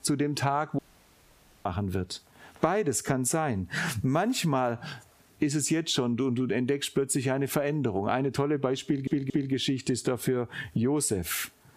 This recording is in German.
zu dem Tag, wo machen wird. Beides kann sein. Manchmal ist es jetzt schon und du entdeckst plötzlich eine Veränderung. Eine tolle Beispielgeschichte ist dafür Josef